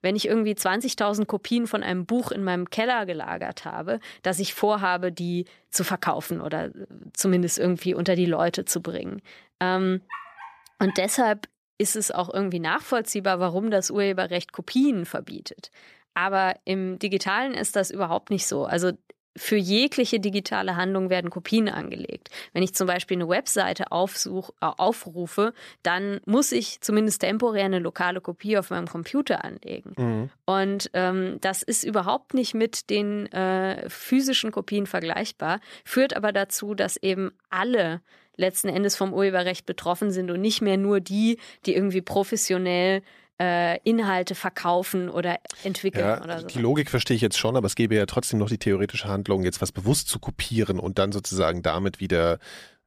wenn ich irgendwie 20.000 Kopien von einem Buch in meinem Keller gelagert habe, dass ich vorhabe, die zu verkaufen oder zumindest irgendwie unter die Leute zu bringen. Und deshalb ist es auch irgendwie nachvollziehbar, warum das Urheberrecht Kopien verbietet. Aber im Digitalen ist das überhaupt nicht so. Also für jegliche digitale Handlung werden Kopien angelegt. Wenn ich zum Beispiel eine Webseite aufsuch, äh, aufrufe, dann muss ich zumindest temporär eine lokale Kopie auf meinem Computer anlegen. Mhm. Und ähm, das ist überhaupt nicht mit den äh, physischen Kopien vergleichbar, führt aber dazu, dass eben alle letzten Endes vom Urheberrecht betroffen sind und nicht mehr nur die, die irgendwie professionell. Inhalte verkaufen oder entwickeln ja, oder so. die sagen. Logik verstehe ich jetzt schon, aber es gäbe ja trotzdem noch die theoretische Handlung, jetzt was bewusst zu kopieren und dann sozusagen damit wieder